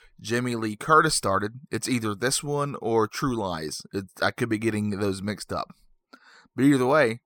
Jimmy Lee Curtis started. It's either this one or True Lies. It, I could be getting those mixed up, but either way,